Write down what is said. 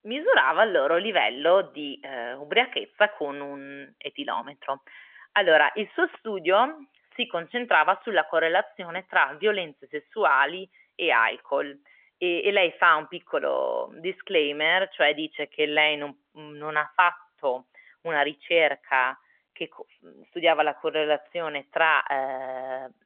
misurava il loro livello di uh, ubriachezza con un etilometro allora il suo studio si concentrava sulla correlazione tra violenze sessuali e alcol e, e lei fa un piccolo disclaimer, cioè dice che lei non, non ha fatto una ricerca che co- studiava la correlazione tra eh,